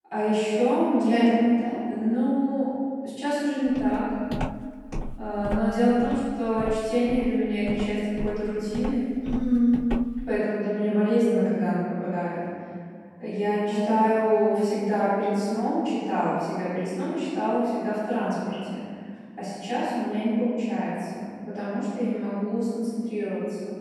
А еще мне... Тебя это угнетает? Ну, сейчас уже не так. Но дело в том, что чтение для меня это часть какой-то рутины, mm-hmm. поэтому для меня болезненно, когда она пропадает. Я читаю mm-hmm. всегда перед сном, читала всегда перед сном и читала всегда в транспорте. А сейчас у меня не получается, потому что я не могу сконцентрироваться.